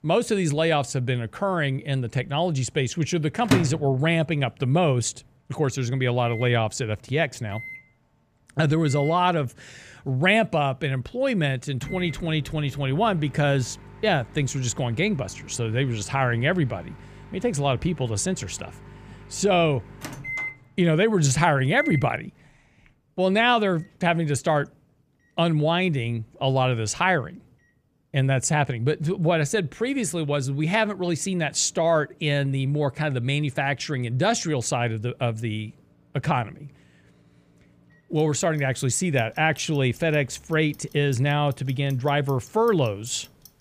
most of these layoffs have been occurring in the technology space which are the companies that were ramping up the most of course there's going to be a lot of layoffs at FTX now, now there was a lot of ramp up in employment in 2020 2021 because yeah, things were just going gangbusters. So they were just hiring everybody. I mean, it takes a lot of people to censor stuff. So, you know, they were just hiring everybody. Well, now they're having to start unwinding a lot of this hiring. And that's happening. But th- what I said previously was we haven't really seen that start in the more kind of the manufacturing industrial side of the, of the economy. Well, we're starting to actually see that. Actually, FedEx freight is now to begin driver furloughs.